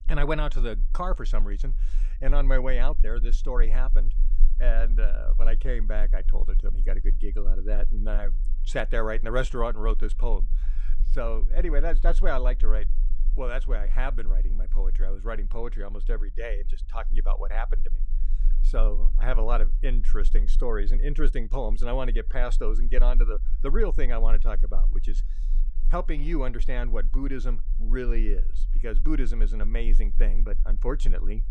And I went out to the car for some reason. And on my way out there, this story happened. And uh, when I came back, I told it to him. He got a good giggle out of that. And then I sat there right in the restaurant and wrote this poem. So anyway, that's that's why I like to write. Well, that's why I have been writing my poetry. I was writing poetry almost every day and just talking about what happened to me. So I have a lot of interesting stories and interesting poems. And I want to get past those and get on to the, the real thing I want to talk about, which is. Helping you understand what Buddhism really is, because Buddhism is an amazing thing. But unfortunately,